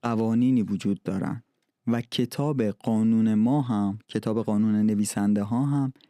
قوانینی وجود دارن و کتاب قانون ما هم کتاب قانون نویسنده ها هم